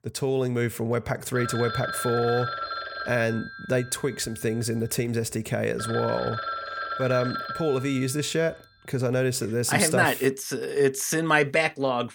the tooling move from Webpack three to Webpack four, and they tweak some things in the Teams SDK as well. But um, Paul, have you used this yet? Because I noticed that there's some stuff. I have stuff... not. It's it's in my backlog